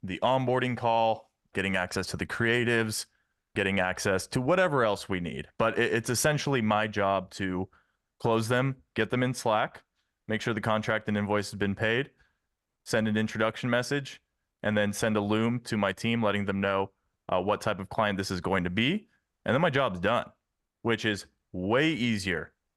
the onboarding call, getting access to the creatives, getting access to whatever else we need. But it's essentially my job to close them, get them in Slack, make sure the contract and invoice has been paid, send an introduction message, and then send a loom to my team letting them know. Uh, what type of client this is going to be and then my job's done which is way easier